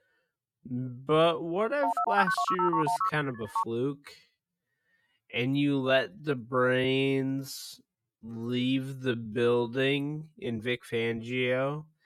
But what if last year was kind of a fluke, and you let the brains leave the building in Vic Fangio?